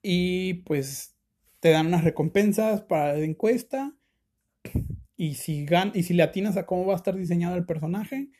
Y pues te dan unas recompensas para la encuesta. Y si, gan- y si le atinas a cómo va a estar diseñado el personaje,